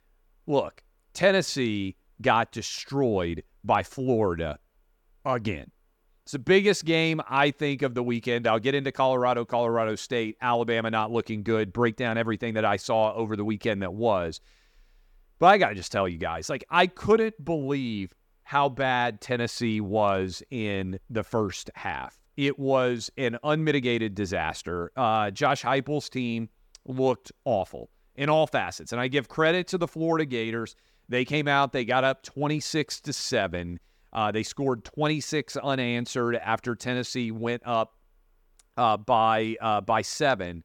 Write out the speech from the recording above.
look tennessee got destroyed by florida again it's the biggest game i think of the weekend i'll get into colorado colorado state alabama not looking good break down everything that i saw over the weekend that was but i got to just tell you guys like i couldn't believe how bad Tennessee was in the first half—it was an unmitigated disaster. Uh, Josh Heupel's team looked awful in all facets, and I give credit to the Florida Gators. They came out, they got up twenty-six to seven. Uh, they scored twenty-six unanswered after Tennessee went up uh, by, uh, by seven.